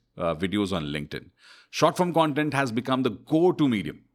videos on LinkedIn, short form content has become the go to medium